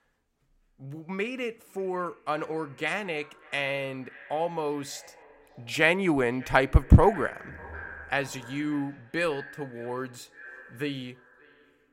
made it for an organic and almost genuine type of program. As you built towards the